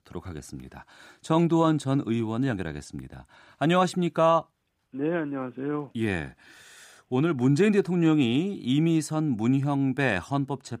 하겠습니다. 정두원 전 의원을 연결하겠습니다. 안녕하십니까? 네, 안녕하세요. 예, 오늘 문재인 대통령이 이미선 문형배